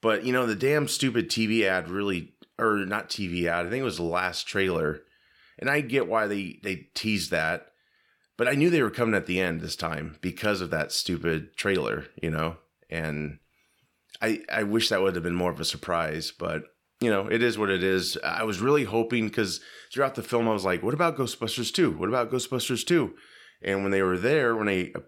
But you know the damn stupid TV ad, really, or not TV ad? I think it was the last trailer. And I get why they they teased that, but I knew they were coming at the end this time because of that stupid trailer, you know. And I I wish that would have been more of a surprise, but you know it is what it is. I was really hoping because throughout the film, I was like, what about Ghostbusters two? What about Ghostbusters two? and when they were there when they